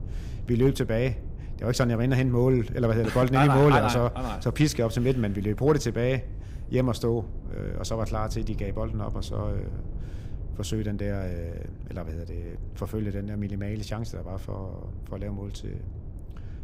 Vi løb tilbage det var ikke sådan, at jeg var inde og mål, eller hvad hedder det, bolden ja, ind i målet, og så, nej, nej. så piskede jeg op til midten, men vi bruge det tilbage, hjem og stå, øh, og så var klar til, at de gav bolden op, og så øh, forsøgte den der, øh, eller hvad hedder det, forfølge den der minimale chance, der var for, for, at lave mål til,